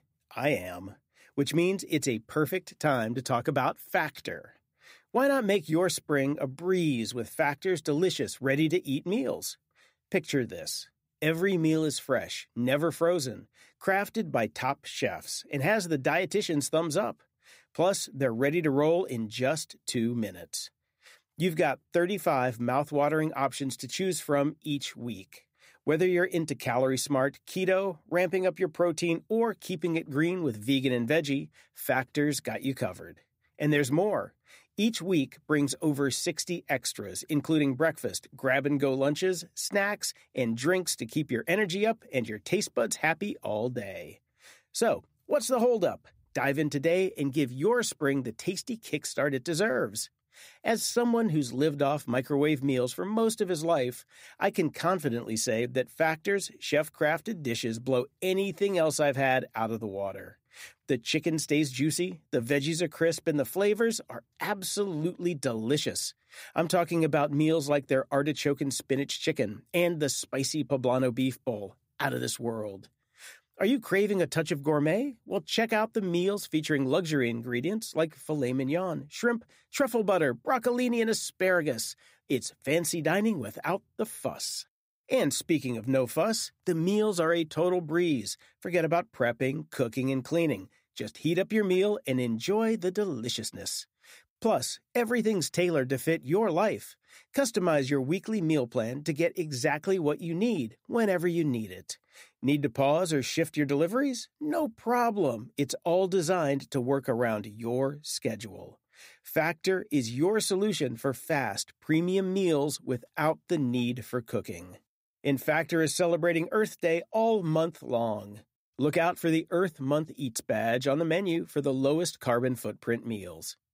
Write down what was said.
I am. Which means it's a perfect time to talk about Factor. Why not make your spring a breeze with Factor's delicious ready-to-eat meals? Picture this. Every meal is fresh, never frozen, crafted by top chefs, and has the dietitian's thumbs up. Plus, they're ready to roll in just two minutes. You've got 35 mouthwatering options to choose from each week. Whether you're into calorie smart, keto, ramping up your protein, or keeping it green with vegan and veggie, Factors got you covered. And there's more. Each week brings over 60 extras, including breakfast, grab and go lunches, snacks, and drinks to keep your energy up and your taste buds happy all day. So, what's the holdup? Dive in today and give your spring the tasty kickstart it deserves. As someone who's lived off microwave meals for most of his life, I can confidently say that Factor's chef crafted dishes blow anything else I've had out of the water. The chicken stays juicy, the veggies are crisp, and the flavors are absolutely delicious. I'm talking about meals like their artichoke and spinach chicken and the spicy poblano beef bowl. Out of this world. Are you craving a touch of gourmet? Well, check out the meals featuring luxury ingredients like filet mignon, shrimp, truffle butter, broccolini, and asparagus. It's fancy dining without the fuss. And speaking of no fuss, the meals are a total breeze. Forget about prepping, cooking, and cleaning. Just heat up your meal and enjoy the deliciousness. Plus, everything's tailored to fit your life. Customize your weekly meal plan to get exactly what you need whenever you need it. Need to pause or shift your deliveries? No problem. It's all designed to work around your schedule. Factor is your solution for fast, premium meals without the need for cooking. And Factor is celebrating Earth Day all month long. Look out for the Earth Month Eats badge on the menu for the lowest carbon footprint meals.